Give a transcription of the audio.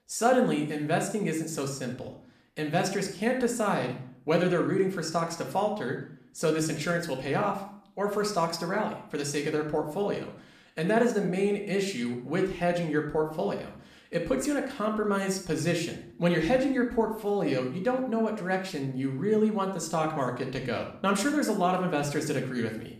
Suddenly, investing isn't so simple. Investors can't decide whether they're rooting for stocks to falter so this insurance will pay off or for stocks to rally for the sake of their portfolio. And that is the main issue with hedging your portfolio. It puts you in a compromised position. When you're hedging your portfolio, you don't know what direction you really want the stock market to go. Now, I'm sure there's a lot of investors that agree with me.